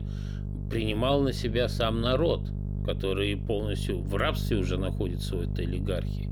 принимал на себя сам народ, который полностью в рабстве уже находится в этой олигархии.